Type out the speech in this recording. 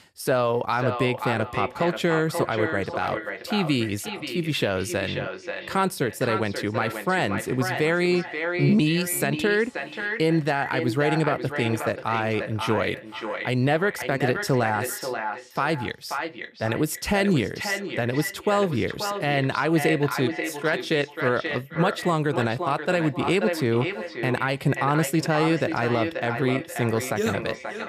so i'm a big fan of pop culture so i would write about tvs tv shows and concerts that i went to my friends it was very me centered in that I was writing about the things that I enjoyed. I never expected it to last five years. Then it was 10 years. Then it was 12 years. And I was able to stretch it for a, much longer than I thought that I would be able to. And I can honestly tell you that I loved every single second yeah. of it.